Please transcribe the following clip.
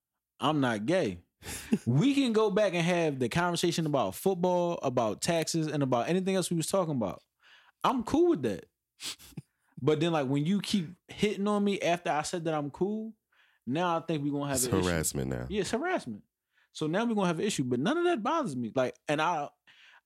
I'm not gay. we can go back and have the conversation about football about taxes and about anything else we was talking about i'm cool with that but then like when you keep hitting on me after i said that i'm cool now i think we're gonna have it's harassment issue. now yes yeah, harassment so now we're gonna have an issue but none of that bothers me like and i